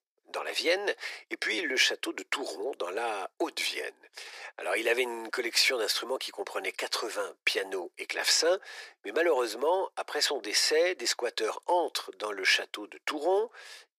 dans la Vienne, et puis le château de Touron dans la Haute-Vienne. Alors il avait une collection d'instruments qui comprenait 80 pianos et clavecins, mais malheureusement, après son décès, des squatteurs entrent dans le château de Touron,